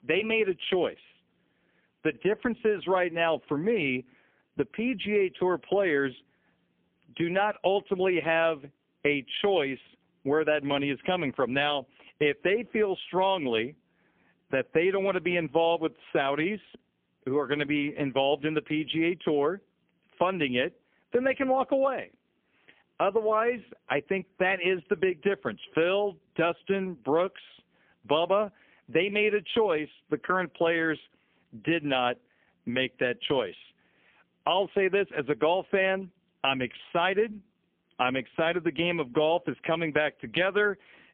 They made a choice. The difference is right now for me, the PGA Tour players do not ultimately have a choice where that money is coming from. Now, if they feel strongly that they don't want to be involved with Saudis who are going to be involved in the PGA Tour funding it, then they can walk away. Otherwise, I think that is the big difference. Phil, Dustin, Brooks, Bubba, they made a choice. The current players did not make that choice. I'll say this as a golf fan, I'm excited. I'm excited the game of golf is coming back together